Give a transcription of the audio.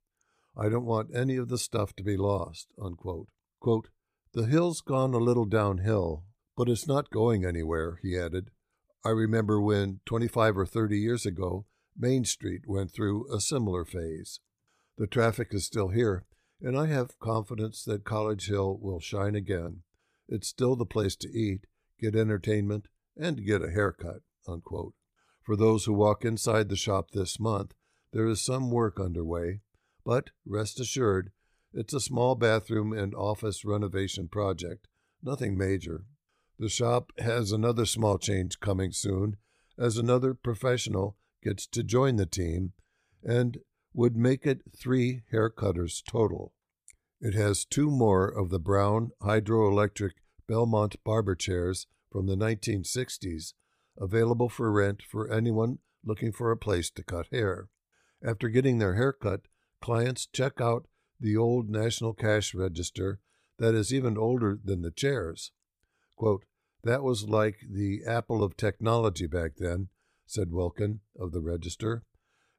I don't want any of the stuff to be lost. Quote, the hill's gone a little downhill, but it's not going anywhere, he added. I remember when, 25 or 30 years ago, Main Street went through a similar phase. The traffic is still here, and I have confidence that College Hill will shine again. It's still the place to eat, get entertainment, and get a haircut. Unquote. For those who walk inside the shop this month, there is some work underway, but rest assured, it's a small bathroom and office renovation project, nothing major. The shop has another small change coming soon as another professional gets to join the team and would make it three haircutters total. It has two more of the brown hydroelectric Belmont Barber chairs from the nineteen sixties available for rent for anyone looking for a place to cut hair. After getting their hair cut, clients check out the old National Cash Register that is even older than the chairs. Quote, that was like the apple of technology back then, said Wilkin of the Register,